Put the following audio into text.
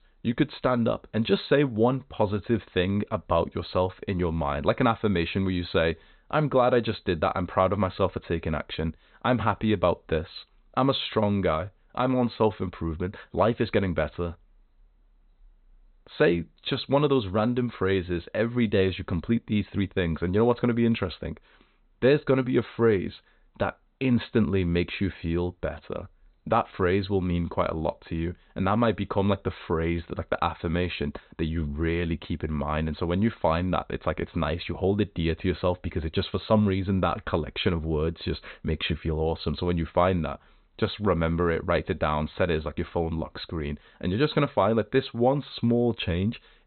you could stand up and just say one positive thing about yourself in your mind, like an affirmation where you say I'm glad I just did that. I'm proud of myself for taking action. I'm happy about this. I'm a strong guy. I'm on self improvement. Life is getting better. Say just one of those random phrases every day as you complete these three things. And you know what's going to be interesting? There's going to be a phrase that instantly makes you feel better that phrase will mean quite a lot to you and that might become like the phrase that like the affirmation that you really keep in mind and so when you find that it's like it's nice you hold it dear to yourself because it just for some reason that collection of words just makes you feel awesome so when you find that just remember it write it down set it as like your phone lock screen and you're just going to find that like this one small change